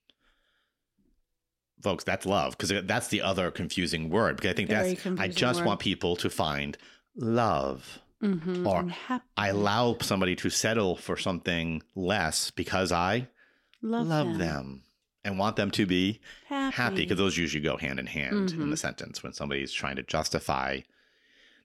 folks." That's love because that's the other confusing word. Because I think Very that's I just word. want people to find love, mm-hmm. or I allow somebody to settle for something less because I love, love them. them. And want them to be happy because those usually go hand in hand mm-hmm. in the sentence. When somebody's trying to justify,